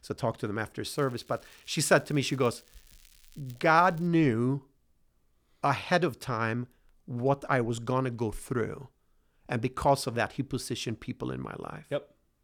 So talk to them after service. But she said to me, she goes. God knew ahead of time what I was gonna go through and because of that he positioned people in my life. Yep.